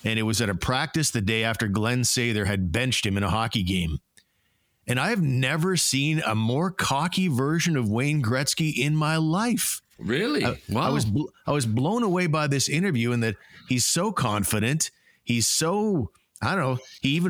and it was at a practice the day after glenn sather had benched him in a hockey game and I have never seen a more cocky version of Wayne Gretzky in my life really wow. I was bl- I was blown away by this interview and in that he's so confident he's so I don't know he